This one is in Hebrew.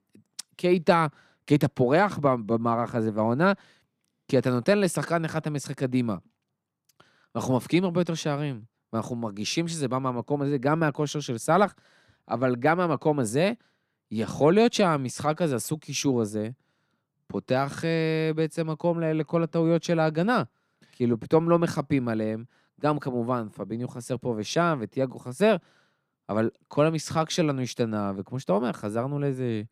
קטע, קטע פורח במערך הזה והעונה, כי אתה נותן לשחקן אחד את המשחק קדימה. אנחנו מפקיעים הרבה יותר שערים, ואנחנו מרגישים שזה בא מהמקום הזה, גם מהכושר של סאלח, אבל גם מהמקום הזה, יכול להיות שהמשחק הזה, הסוג קישור הזה, פותח בעצם מקום לכל הטעויות של ההגנה. כאילו, פתאום לא מחפים עליהם. גם כמובן, פאביניו חסר פה ושם, וטיאגו חסר, אבל כל המשחק שלנו השתנה, וכמו שאתה אומר, חזרנו לאיזה